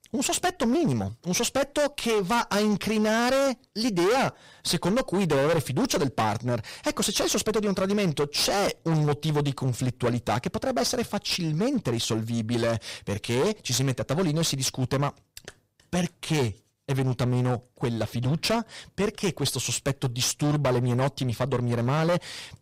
Un sospetto minimo, un sospetto che va a incrinare l'idea. Secondo cui devo avere fiducia del partner. Ecco, se c'è il sospetto di un tradimento, c'è un motivo di conflittualità che potrebbe essere facilmente risolvibile perché ci si mette a tavolino e si discute: ma perché è venuta meno quella fiducia, perché questo sospetto disturba le mie notti, mi fa dormire male,